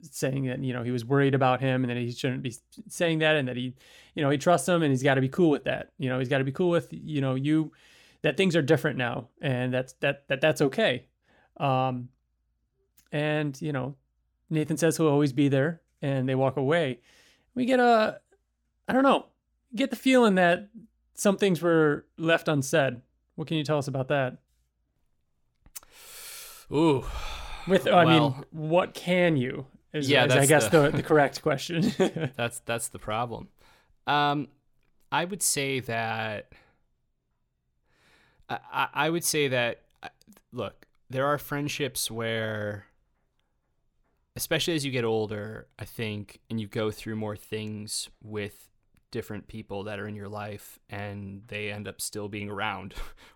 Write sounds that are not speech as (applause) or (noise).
saying that you know he was worried about him and that he shouldn't be saying that, and that he you know he trusts him, and he's got to be cool with that. you know he's got to be cool with you know you that things are different now, and that's that that that's okay. Um, and you know, Nathan says he'll always be there, and they walk away. We get a I don't know, get the feeling that some things were left unsaid. What can you tell us about that? Ooh with oh, I well, mean, what can you? Is, yeah, is, that's I guess the, the, the correct (laughs) question (laughs) that's that's the problem. Um, I would say that I, I would say that look, there are friendships where, especially as you get older, I think, and you go through more things with different people that are in your life and they end up still being around